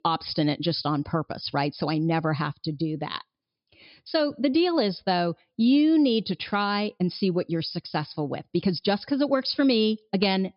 obstinate just on purpose, right? So I never have to do that. So the deal is though, you need to try and see what you're successful with because just cuz it works for me again